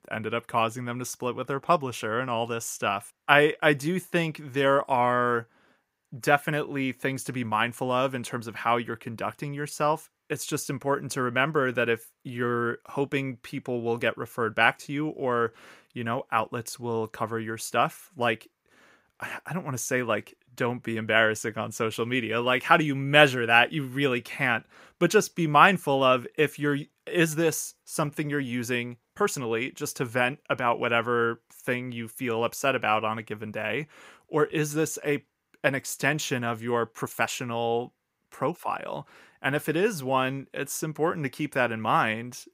ended up causing them to split with their publisher and all this stuff. I, I do think there are definitely things to be mindful of in terms of how you're conducting yourself. It's just important to remember that if you're hoping people will get referred back to you or, you know, outlets will cover your stuff, like I don't want to say like, don't be embarrassing on social media. Like how do you measure that? You really can't. but just be mindful of if you're is this something you're using personally just to vent about whatever thing you feel upset about on a given day, or is this a an extension of your professional profile? And if it is one, it's important to keep that in mind